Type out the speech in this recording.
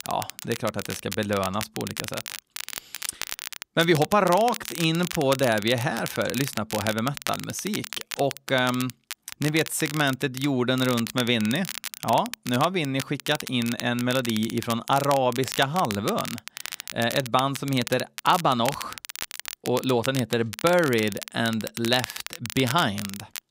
ja, det är klart att det ska belönas på olika sätt. Men vi hoppar rakt in på det vi är här för, lyssna på heavy metal-musik. Och um, ni vet segmentet Jorden runt med Vinny? Ja, nu har Vinny skickat in en melodi ifrån Arabiska halvön, ett band som heter Abanoch och låten heter “Buried and left behind”.